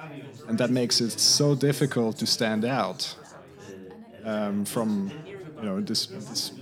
and that makes it so difficult to stand out um, from you know this this